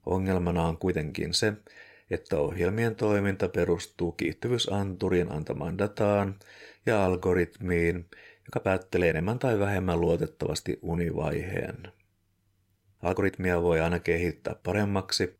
Ongelmana on kuitenkin se, että ohjelmien toiminta perustuu kiihtyvyysanturien antamaan dataan ja algoritmiin, joka päättelee enemmän tai vähemmän luotettavasti univaiheen. Algoritmia voi aina kehittää paremmaksi,